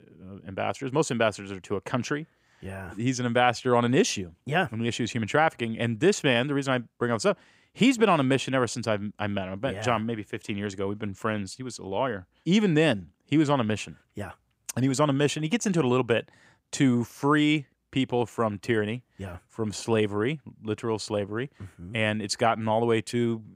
uh, ambassadors. Most ambassadors are to a country. Yeah. He's an ambassador on an issue. Yeah. When the issue is human trafficking. And this man, the reason I bring all this up, he's been on a mission ever since I've, I met him. I met yeah. John maybe 15 years ago. We've been friends. He was a lawyer. Even then, he was on a mission. Yeah. And he was on a mission. He gets into it a little bit to free. People from tyranny, yeah. from slavery, literal slavery, mm-hmm. and it's gotten all the way to